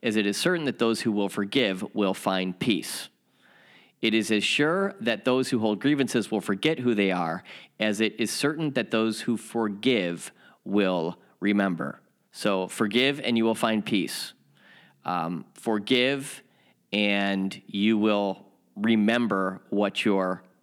as it is certain that those who will forgive will find peace. It is as sure that those who hold grievances will forget who they are as it is certain that those who forgive will remember. So, forgive and you will find peace. Um, forgive and you will remember what your